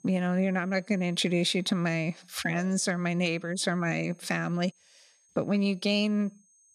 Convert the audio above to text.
you know, you're not, not going to introduce you to my friends or my neighbors or my family. But when you gain